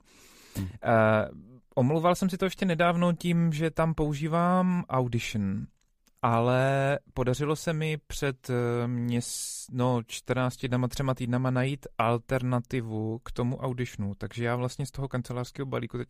Hmm. Uh, omluval jsem si to ještě nedávno tím, že tam používám Audition, ale podařilo se mi před mě s, no, 14, 1, 3 týdnama najít alternativu k tomu Audišnu. Takže já vlastně z toho kancelářského balíku